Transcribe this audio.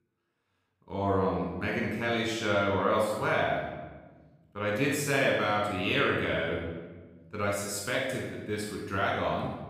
or on megan kelly's show or elsewhere, but i did say about a year ago that i suspected that this would drag on,